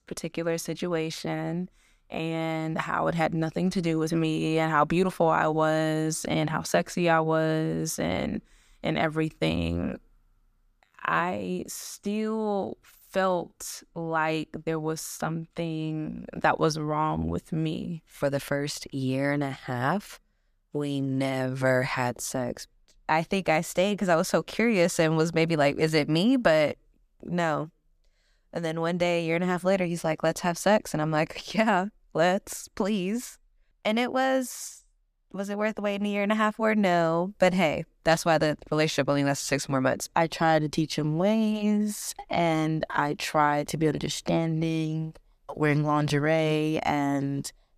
particular situation and how it had nothing to do with me, and how beautiful I was, and how sexy I was, and and everything, I still felt like there was something that was wrong with me for the first year and a half. we never had sex. I think I stayed because I was so curious and was maybe like, is it me but no And then one day a year and a half later he's like, let's have sex and I'm like, yeah, let's please and it was was it worth waiting a year and a half or no, but hey, that's why the relationship only lasted six more months. I tried to teach him ways, and I tried to be understanding, wearing lingerie, and